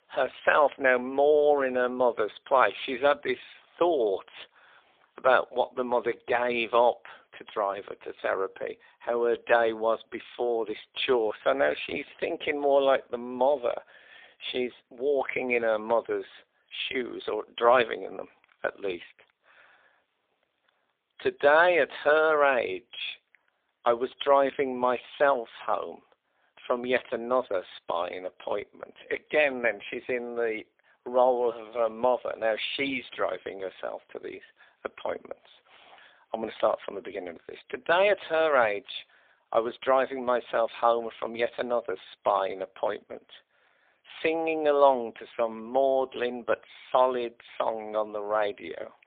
herself now more in her mother's place. She's had this thought. About what the mother gave up to drive her to therapy, how her day was before this chore. So now she's thinking more like the mother; she's walking in her mother's shoes or driving in them, at least. Today, at her age, I was driving myself home from yet another spine appointment. Again, then she's in the role of her mother. Now she's driving herself to these appointments i'm going to start from the beginning of this today at her age i was driving myself home from yet another spine appointment singing along to some maudlin but solid song on the radio.